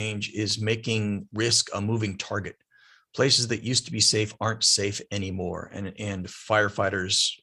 is making risk a moving target. Places that used to be safe aren't safe anymore, and and firefighters